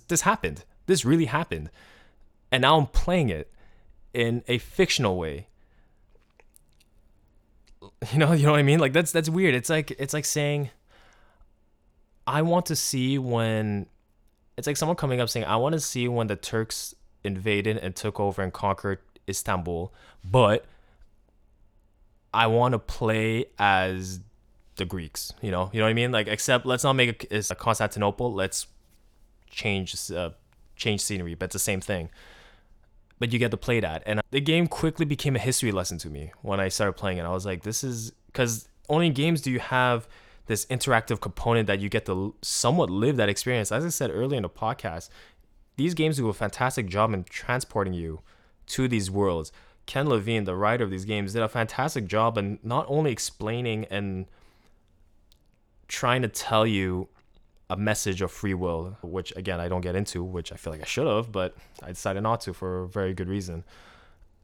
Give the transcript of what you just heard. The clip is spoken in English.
this happened. This really happened. And now I'm playing it in a fictional way. You know, you know what I mean? Like, that's that's weird. It's like it's like saying, I want to see when. It's like someone coming up saying, "I want to see when the Turks invaded and took over and conquered Istanbul, but I want to play as the Greeks." You know, you know what I mean. Like, except let's not make it a, a Constantinople. Let's change, uh, change scenery, but it's the same thing. But you get to play that, and the game quickly became a history lesson to me when I started playing, and I was like, "This is because only games do you have." This interactive component that you get to somewhat live that experience. As I said earlier in the podcast, these games do a fantastic job in transporting you to these worlds. Ken Levine, the writer of these games, did a fantastic job in not only explaining and trying to tell you a message of free will, which again, I don't get into, which I feel like I should have, but I decided not to for a very good reason.